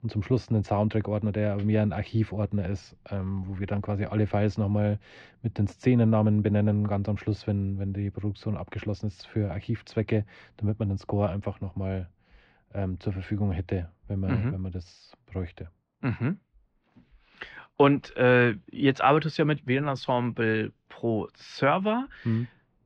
Und zum Schluss einen Soundtrack-Ordner, der mehr ein Archivordner ist, ähm, wo wir dann quasi alle Files nochmal mit den Szenennamen benennen, ganz am Schluss, wenn, wenn die Produktion abgeschlossen ist für Archivzwecke, damit man den Score einfach nochmal ähm, zur Verfügung hätte, wenn man, mhm. wenn man das bräuchte. Mhm. Und äh, jetzt arbeitest du ja mit VLAN-Ensemble pro Server. Mhm.